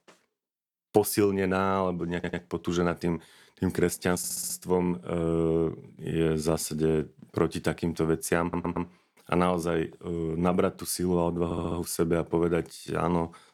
posilnená alebo nejak potúžená tým, tým kresťanstvom e, je v zásade proti takýmto veciam a naozaj e, nabrať tú silu a odvahu v sebe a povedať, áno,